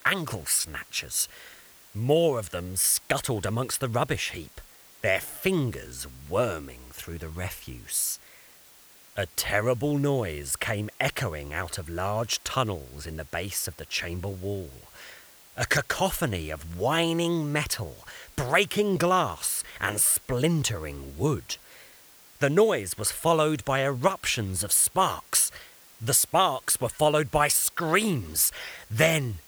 ankle snatchers. More of them scuttled amongst the rubbish heap, their fingers worming through the refuse. A terrible noise came echoing out of large tunnels in the base of the chamber wall a cacophony of whining metal, breaking glass, and splintering wood. The noise was followed by eruptions of sparks. The sparks were followed by screams. Then